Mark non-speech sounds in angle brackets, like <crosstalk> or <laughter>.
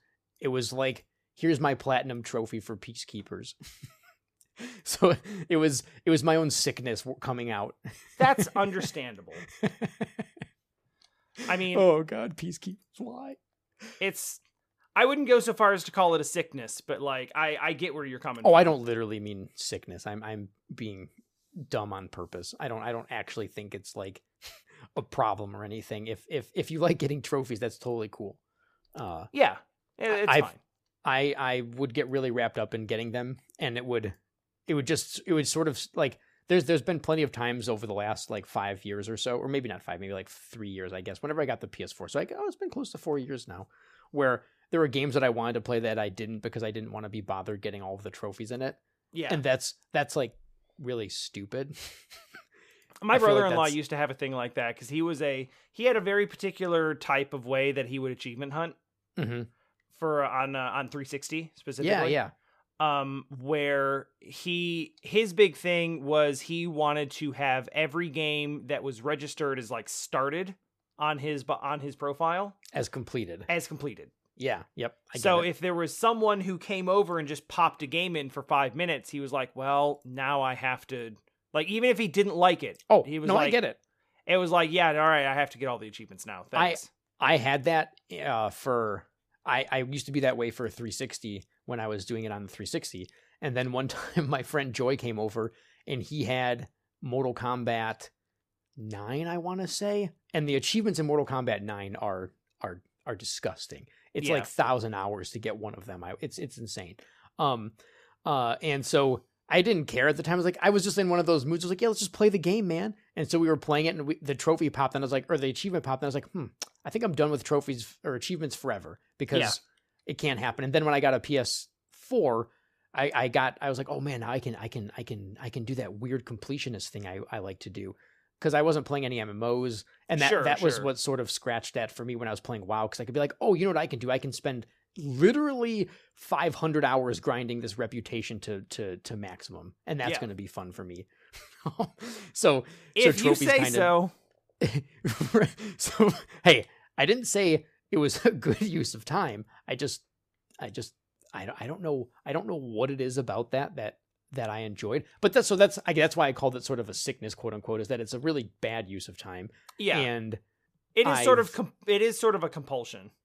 it was like, here's my platinum trophy for Peacekeepers. <laughs> so it was, it was my own sickness coming out. That's understandable. <laughs> I mean, oh god, Peacekeepers. Why? It's I wouldn't go so far as to call it a sickness, but like I, I get where you're coming oh, from. Oh, I don't literally mean sickness. I'm I'm being dumb on purpose. I don't I don't actually think it's like a problem or anything. If if if you like getting trophies, that's totally cool. Uh, yeah. It's I've, fine. I I would get really wrapped up in getting them and it would it would just it would sort of like there's there's been plenty of times over the last like five years or so, or maybe not five, maybe like three years I guess. Whenever I got the PS4, so like oh it's been close to four years now, where there were games that I wanted to play that I didn't because I didn't want to be bothered getting all of the trophies in it. Yeah, and that's that's like really stupid. <laughs> My brother-in-law that's... used to have a thing like that because he was a he had a very particular type of way that he would achievement hunt mm-hmm. for uh, on uh, on 360 specifically. Yeah, yeah um where he his big thing was he wanted to have every game that was registered as like started on his but on his profile as completed as completed yeah yep I get so it. if there was someone who came over and just popped a game in for five minutes he was like well now i have to like even if he didn't like it oh he was no like, i get it it was like yeah all right i have to get all the achievements now thanks i, I had that uh for i i used to be that way for a 360 when I was doing it on the 360 and then one time my friend Joy came over and he had Mortal Kombat 9 I want to say and the achievements in Mortal Kombat 9 are are are disgusting it's yeah. like 1000 hours to get one of them I, it's it's insane um uh and so I didn't care at the time I was like I was just in one of those moods I was like yeah let's just play the game man and so we were playing it and we, the trophy popped and I was like or the achievement popped and I was like hmm I think I'm done with trophies or achievements forever because yeah. It can't happen. And then when I got a PS4, I, I got. I was like, "Oh man, now I can, I can, I can, I can do that weird completionist thing I, I like to do," because I wasn't playing any MMOs, and that sure, that sure. was what sort of scratched that for me when I was playing WoW. Because I could be like, "Oh, you know what I can do? I can spend literally 500 hours grinding this reputation to to, to maximum, and that's yeah. going to be fun for me." <laughs> so, if so you Trophy's say kinda... so. <laughs> so hey, I didn't say it was a good use of time i just i just i, I don't know i don't know what it is about that that, that i enjoyed but that's so that's i that's why i called it sort of a sickness quote unquote is that it's a really bad use of time yeah and it is I've, sort of it is sort of a compulsion